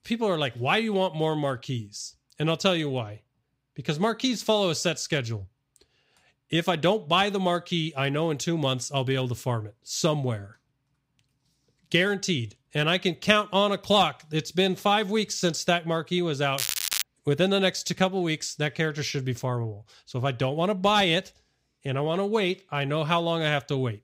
People are like, "Why do you want more marquees?" And I'll tell you why. Because marquees follow a set schedule. If I don't buy the marquee, I know in two months I'll be able to farm it somewhere. Guaranteed, and I can count on a clock. It's been five weeks since that marquee was out. Within the next couple of weeks, that character should be farmable. So if I don't want to buy it and I want to wait, I know how long I have to wait.